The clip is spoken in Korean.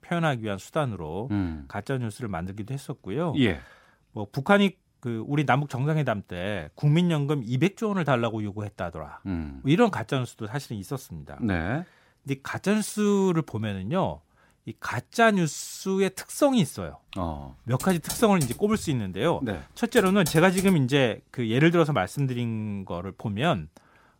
표현하기 위한 수단으로 음. 가짜뉴스를 만들기도 했었고요 예. 뭐 북한이 그 우리 남북 정상회담 때 국민연금 200조 원을 달라고 요구했다더라. 음. 이런 가짜뉴스도 사실은 있었습니다. 그런데 네. 가짜뉴스를 보면요, 이 가짜뉴스의 특성이 있어요. 어. 몇 가지 특성을 이제 꼽을 수 있는데요. 네. 첫째로는 제가 지금 이제 그 예를 들어서 말씀드린 거를 보면